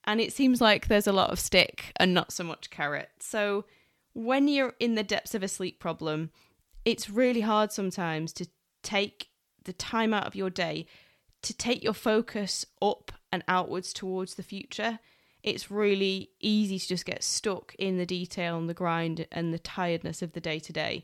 And it seems like there's a lot of stick and not so much carrot. So, when you're in the depths of a sleep problem, it's really hard sometimes to take the time out of your day to take your focus up and outwards towards the future. It's really easy to just get stuck in the detail and the grind and the tiredness of the day to day.